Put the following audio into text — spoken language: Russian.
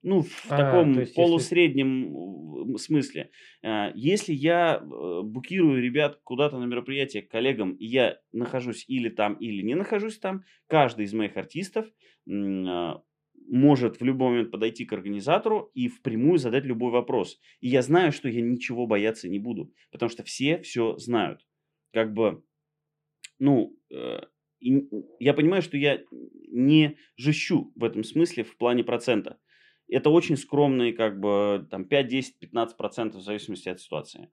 Ну, в а, таком есть, полусреднем если... смысле. Если я букирую ребят куда-то на мероприятие, к коллегам, и я нахожусь или там, или не нахожусь там, каждый из моих артистов может в любой момент подойти к организатору и впрямую задать любой вопрос. И я знаю, что я ничего бояться не буду, потому что все все знают. Как бы, ну, я понимаю, что я не жещу в этом смысле в плане процента это очень скромные как бы 5-10-15% в зависимости от ситуации